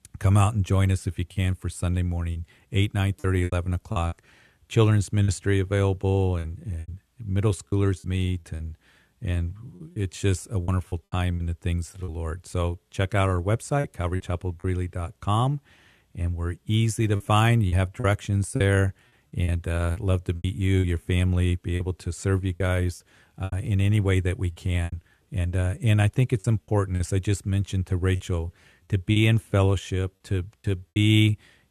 come out and join us if you can for Sunday morning, 8, 9 30, 11 o'clock. Children's ministry available, and, and middle schoolers meet, and and it's just a wonderful time in the things of the Lord. So check out our website, com, and we're easy to find. You have directions there and uh, love to meet you, your family, be able to serve you guys uh, in any way that we can. And, uh, and i think it's important, as i just mentioned to rachel, to be in fellowship, to, to be